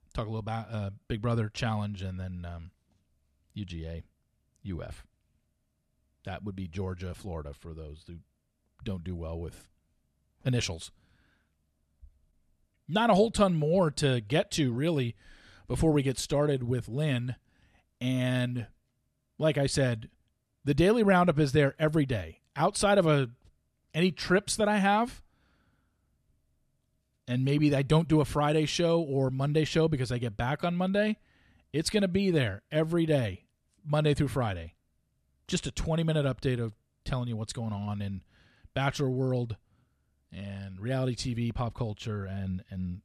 Talk a little about uh, Big Brother Challenge and then um, UGA, UF. That would be Georgia, Florida for those who don't do well with initials. Not a whole ton more to get to, really, before we get started with Lynn and. Like I said, the daily roundup is there every day. Outside of a any trips that I have, and maybe I don't do a Friday show or Monday show because I get back on Monday, it's gonna be there every day, Monday through Friday. Just a twenty minute update of telling you what's going on in Bachelor World and reality TV, pop culture and, and